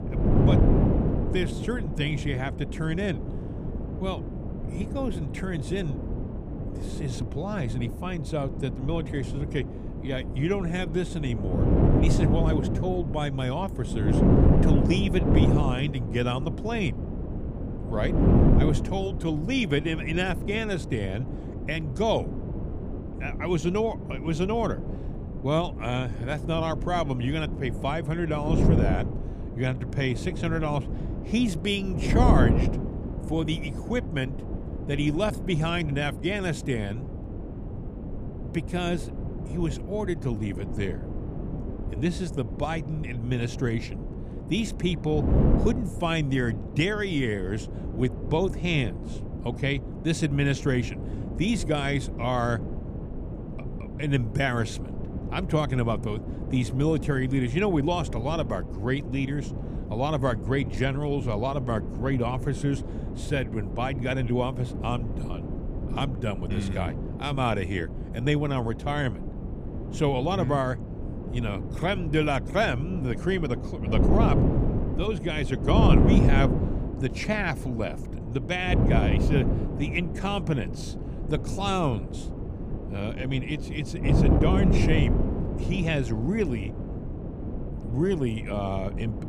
but there's certain things you have to turn in. Well, he goes and turns in his supplies and he finds out that the military says, Okay, yeah, you don't have this anymore. And he says, Well, I was told by my officers to leave it behind and get on the plane. Right? I was told to leave it in, in Afghanistan and go. I, I was an or, it was an order. Well, uh, that's not our problem. You're gonna have to pay five hundred dollars for that. You're gonna have to pay six hundred dollars. Mm-hmm. He's being charged for the equipment that he left behind in Afghanistan because he was ordered to leave it there. And this is the Biden administration. These people couldn't find their derriers with both hands, okay? This administration. These guys are an embarrassment. I'm talking about the, these military leaders. You know, we lost a lot of our great leaders, a lot of our great generals, a lot of our great officers. Said when Biden got into office, I'm done. I'm done with mm. this guy. I'm out of here, and they went on retirement. So a lot mm. of our, you know, creme de la creme, the cream of the the crop, those guys are gone. We have the chaff left, the bad guys, the, the incompetence, the clowns. Uh, I mean, it's it's it's a darn shame. He has really, really, uh, Im-